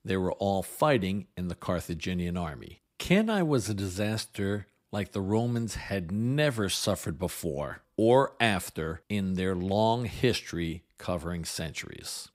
they were all fighting in the Carthaginian army. Cannae was a disaster like the Romans had never suffered before or after in their long history covering centuries.